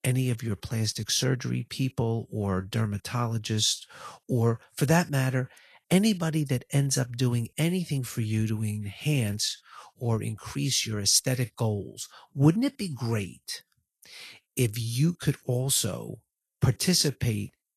any of your plastic surgery people, or dermatologists, or for that matter, anybody that ends up doing anything for you to enhance or increase your aesthetic goals. Wouldn't it be great if you could also participate?